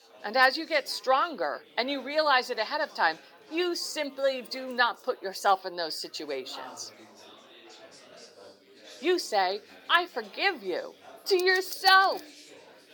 And as you get stronger and you realize it ahead of time, you simply do not put yourself in those situations. You say, I forgive you to yourself.